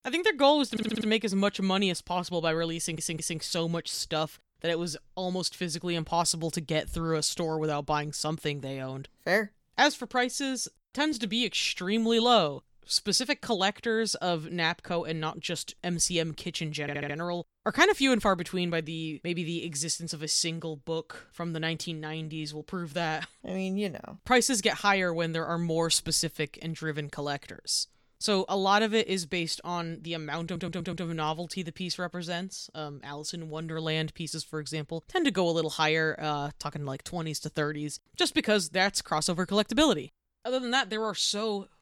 I think their goal was to make as much money as possible by releasing so much stuff that it was almost physically impossible to get through a store without buying something they owned. Fair? As for prices, it tends to be extremely low. Specific collectors of Napco and not just MCM Kitchen General are kind of few and far between by the maybe the existence of a single book from the 1990s will prove that. I mean, you know. Prices get higher when there are more specific and driven collectors so a lot of it is based on the amount of novelty the piece represents um, alice in wonderland pieces for example tend to go a little higher uh, talking like 20s to 30s just because that's crossover collectibility other than that there are so